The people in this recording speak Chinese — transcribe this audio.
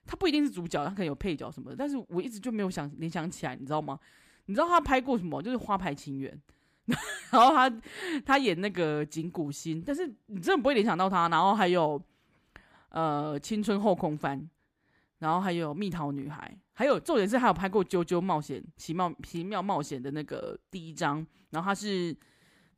他不一定是主角，他可能有配角什么的。但是我一直就没有想联想起来，你知道吗？你知道他拍过什么？就是《花牌情缘》，然后他他演那个景谷星但是你真的不会联想到他。然后还有。呃，青春后空翻，然后还有蜜桃女孩，还有重点是还有拍过《啾啾冒险》奇妙奇妙冒险的那个第一章，然后他是